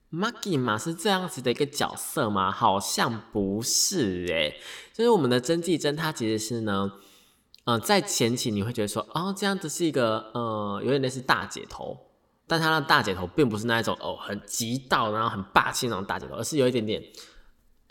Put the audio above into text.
、，Maggie 嘛是这样子的一个角色吗？好像不是哎、欸，就是我们的真纪真，它其实是呢。嗯、呃，在前期你会觉得说，哦，这样子是一个，呃，有点类似大姐头，但他的大姐头并不是那一种哦，很急躁，然后很霸气那种大姐头，而是有一点点